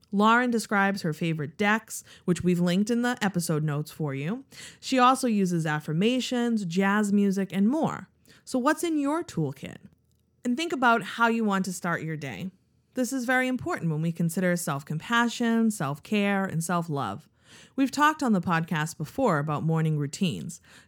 Lauren describes her favorite decks, which we've linked in the episode notes for you. She also uses affirmations, jazz music, and more. So, what's in your toolkit? And think about how you want to start your day. This is very important when we consider self compassion, self care, and self love. We've talked on the podcast before about morning routines.